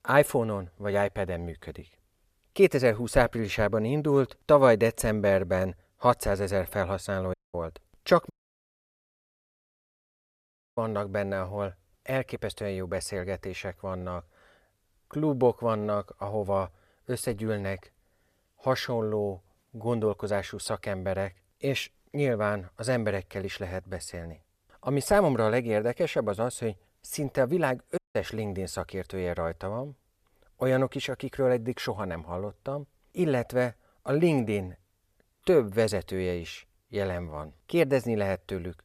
iPhone-on vagy iPad-en működik. 2020 áprilisában indult, tavaly decemberben 600 ezer felhasználója volt. Csak vannak benne, ahol elképesztően jó beszélgetések vannak, klubok vannak, ahova összegyűlnek hasonló gondolkozású szakemberek, és Nyilván az emberekkel is lehet beszélni. Ami számomra a legérdekesebb az az, hogy szinte a világ összes LinkedIn szakértője rajta van, olyanok is, akikről eddig soha nem hallottam, illetve a LinkedIn több vezetője is jelen van. Kérdezni lehet tőlük,